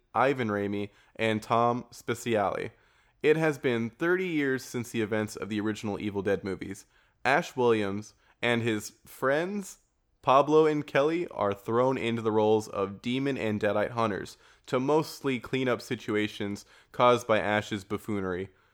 Ivan Raimi, and Tom Speciale. It has been 30 years since the events of the original Evil Dead movies. Ash Williams and his friends. Pablo and Kelly are thrown into the roles of Demon and Deadite hunters to mostly clean up situations caused by Ash's buffoonery.